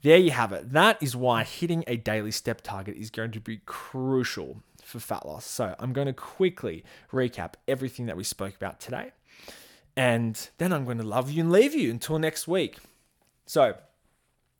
There you have it. That is why hitting a daily step target is going to be crucial for fat loss. So, I'm going to quickly recap everything that we spoke about today. And then I'm going to love you and leave you until next week. So,